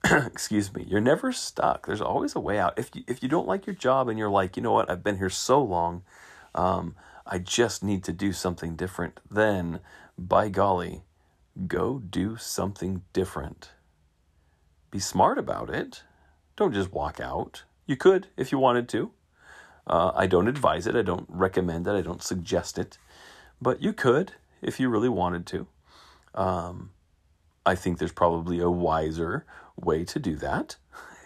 Excuse me. You're never stuck. There's always a way out. If you, if you don't like your job and you're like, you know what? I've been here so long. Um, I just need to do something different. Then, by golly, go do something different. Be smart about it. Don't just walk out. You could, if you wanted to. Uh, I don't advise it. I don't recommend it. I don't suggest it. But you could, if you really wanted to. Um, I think there's probably a wiser way to do that.